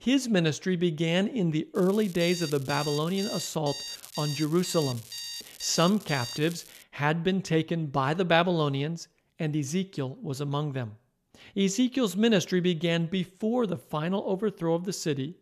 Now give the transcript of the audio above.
His ministry began in the early days of the Babylonian assault on Jerusalem. Some captives had been taken by the Babylonians, and Ezekiel was among them. Ezekiel's ministry began before the final overthrow of the city,